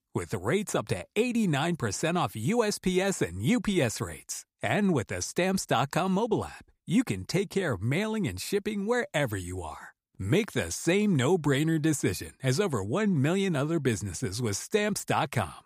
with rates up to 89% off USPS and UPS rates. And with the stamps.com mobile app, you can take care of mailing and shipping wherever you are. Make the same no-brainer decision as over 1 million other businesses with stamps.com.